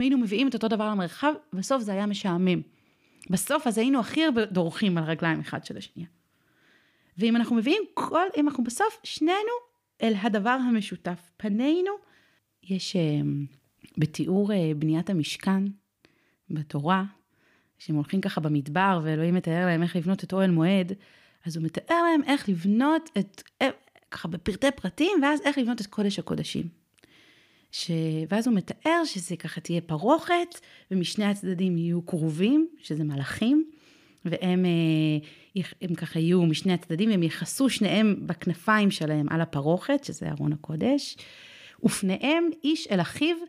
היינו מביאים את אותו דבר למרחב, בסוף זה היה משעמם. בסוף אז היינו הכי הרבה דורכים על רגליים אחד של השנייה. ואם אנחנו מביאים כל, אם אנחנו בסוף שנינו אל הדבר המשותף. פנינו יש בתיאור בניית המשכן, בתורה, שהם הולכים ככה במדבר ואלוהים מתאר להם איך לבנות את אוהל מועד. אז הוא מתאר להם איך לבנות את, ככה בפרטי פרטים, ואז איך לבנות את קודש הקודשים. ש... ואז הוא מתאר שזה ככה תהיה פרוכת, ומשני הצדדים יהיו קרובים, שזה מלאכים, והם הם, הם ככה יהיו משני הצדדים, הם יכסו שניהם בכנפיים שלהם על הפרוכת, שזה ארון הקודש, ופניהם איש אל אחיו